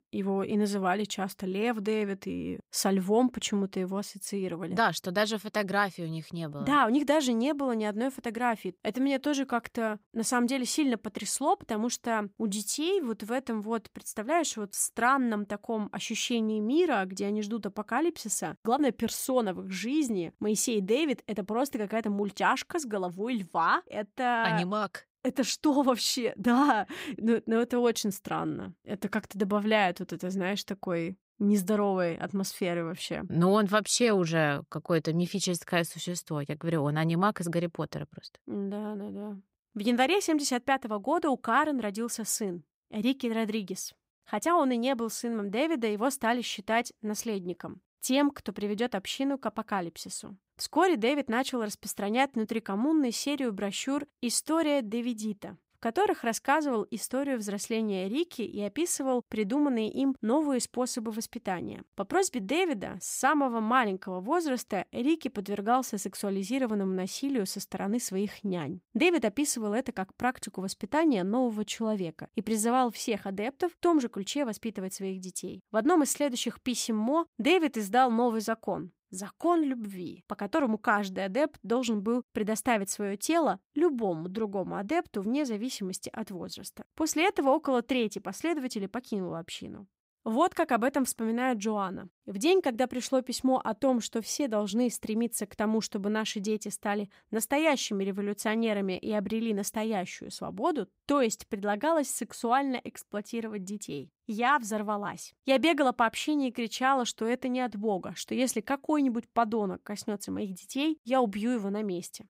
его и называли часто Лев Дэвид, и со Львом почему-то его ассоциировали. Да, что даже фотографий у них не было. Да, у них даже не было ни одной фотографии. Это меня тоже как-то на самом деле сильно потрясло, потому что у детей вот в этом вот, представляешь, вот в странном таком ощущении мира, где они ждут апокалипсиса, главная персона в их жизни, Моисей Дэвид, это просто какая-то мультяшка с головой льва. Это... Анимак. Это что вообще? Да, ну это очень странно. Это как-то добавляет вот это, знаешь, такой нездоровой атмосферы вообще. Ну, он вообще уже какое-то мифическое существо. Я говорю, он анимак из Гарри Поттера просто. Да, да, да. В январе 1975 года у Карен родился сын Рикин Родригес. Хотя он и не был сыном Дэвида, его стали считать наследником тем, кто приведет общину к апокалипсису. Вскоре Дэвид начал распространять внутрикоммунную серию брошюр История Дэвидита в которых рассказывал историю взросления Рики и описывал придуманные им новые способы воспитания. По просьбе Дэвида с самого маленького возраста Рики подвергался сексуализированному насилию со стороны своих нянь. Дэвид описывал это как практику воспитания нового человека и призывал всех адептов в том же ключе воспитывать своих детей. В одном из следующих писем Мо Дэвид издал новый закон. Закон любви, по которому каждый адепт должен был предоставить свое тело любому другому адепту вне зависимости от возраста. После этого около трети последователей покинуло общину. Вот как об этом вспоминает Джоанна. В день, когда пришло письмо о том, что все должны стремиться к тому, чтобы наши дети стали настоящими революционерами и обрели настоящую свободу, то есть предлагалось сексуально эксплуатировать детей, я взорвалась. Я бегала по общине и кричала, что это не от Бога, что если какой-нибудь подонок коснется моих детей, я убью его на месте.